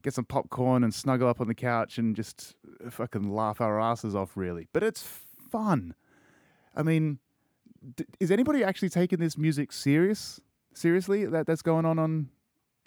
get some popcorn and snuggle up on the couch and just fucking laugh our asses off. Really, but it's fun. I mean, d- is anybody actually taking this music serious seriously? That that's going on on